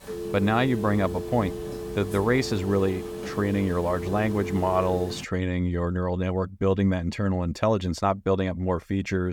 but now you bring up a point that the race is really training your large language models training your neural network building that internal intelligence not building up more